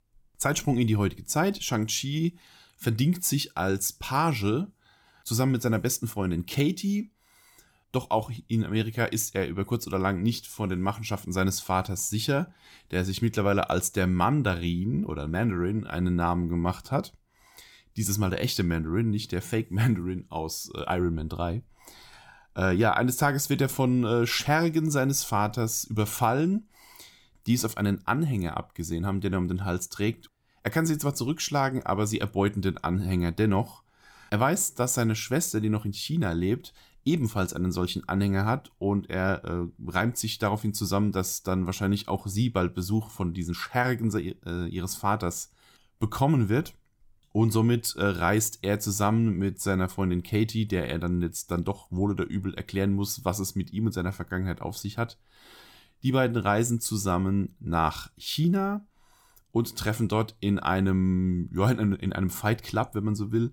Zeitsprung in die heutige Zeit. Shang-Chi verdingt sich als Page zusammen mit seiner besten Freundin Katie. Doch auch in Amerika ist er über kurz oder lang nicht von den Machenschaften seines Vaters sicher, der sich mittlerweile als der Mandarin oder Mandarin einen Namen gemacht hat. Dieses Mal der echte Mandarin, nicht der Fake Mandarin aus äh, Iron Man 3. Äh, ja, eines Tages wird er von äh, Schergen seines Vaters überfallen, die es auf einen Anhänger abgesehen haben, den er um den Hals trägt. Er kann sie zwar zurückschlagen, aber sie erbeuten den Anhänger dennoch. Er weiß, dass seine Schwester, die noch in China lebt, ebenfalls einen solchen Anhänger hat und er äh, reimt sich daraufhin zusammen, dass dann wahrscheinlich auch sie bald Besuch von diesen Schergen se- ihres Vaters bekommen wird. Und somit reist er zusammen mit seiner Freundin Katie, der er dann jetzt dann doch wohl oder übel erklären muss, was es mit ihm und seiner Vergangenheit auf sich hat. Die beiden reisen zusammen nach China und treffen dort in einem, ja, in einem Fight Club, wenn man so will,